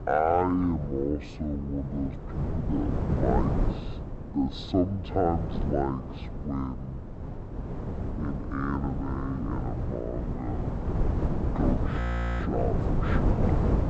I am also one of those people that likes that sometimes likes when an anime and a manga go shot for shot